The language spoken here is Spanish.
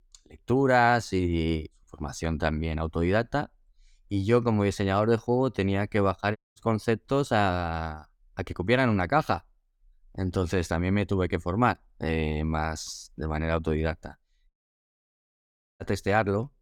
Lecturas y formación también autodidacta. Y yo, como diseñador de juego, tenía que bajar esos conceptos a, a que copiaran una caja. Entonces también me tuve que formar eh, más de manera autodidacta. a testearlo